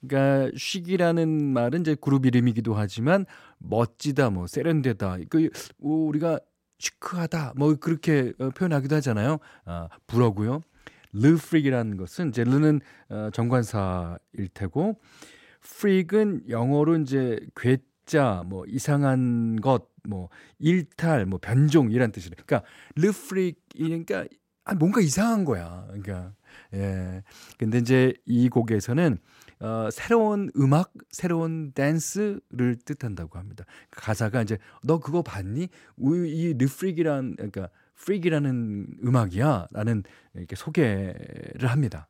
쉬기라는 말은 이제 그룹 이름이기도 하지만 멋지다, 뭐 세련되다, 그 우리가 시크하다뭐 그렇게 표현하기도 하잖아요. 아, 불어고요. 르 프릭이라는 것은 이제 르는 정관사일테고 프릭은 영어로 이제 괴짜, 뭐 이상한 것, 뭐 일탈, 뭐 변종이란 뜻이래. 그러니까 르 프릭이니까. 뭔가 이상한 거야. 그니까, 러 예. 근데 이제 이 곡에서는, 어, 새로운 음악, 새로운 댄스를 뜻한다고 합니다. 그 가사가 이제, 너 그거 봤니? 우리 이 The Freak 이란, 그니까, 러 Freak 이라는 음악이야. 라는 이렇게 소개를 합니다.